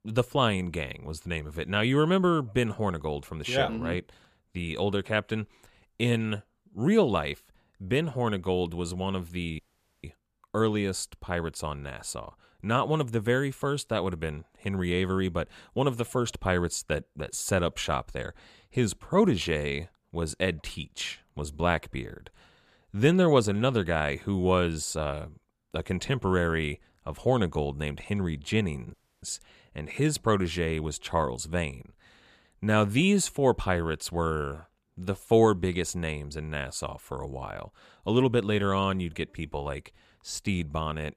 the Flying Gang was the name of it. Now you remember Ben Hornigold from the show, yeah. mm-hmm. right? The older captain. In real life, Ben Hornigold was one of the earliest pirates on Nassau. Not one of the very first, that would have been Henry Avery, but one of the first pirates that, that set up shop there. His protege was Ed Teach, was Blackbeard. Then there was another guy who was uh, a contemporary of Hornigold named Henry Jennings, and his protege was Charles Vane. Now, these four pirates were the four biggest names in Nassau for a while. A little bit later on, you'd get people like Steed Bonnet